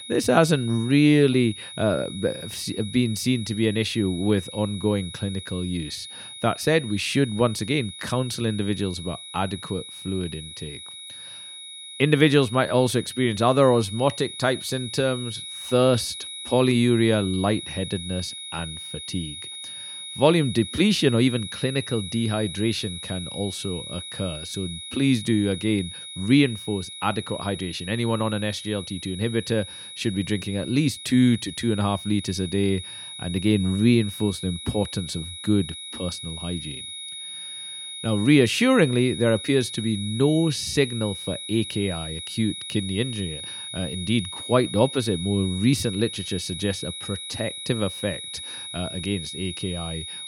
this hasn't really uh, been seen to be an issue with ongoing clinical use. That said, we should once again counsel individuals about adequate fluid intake individuals might also experience other osmotic type symptoms thirst polyuria lightheadedness and fatigue volume depletion or even clinical dehydration can also occur so please do again reinforce adequate hydration anyone on an sglt2 inhibitor should be drinking at least two to two and a half litres a day and again reinforce the importance of good personal hygiene now reassuringly there appears to be no signal for aki acute kidney injury uh, indeed quite the opposite more recent literature suggests a protective effect uh, against aki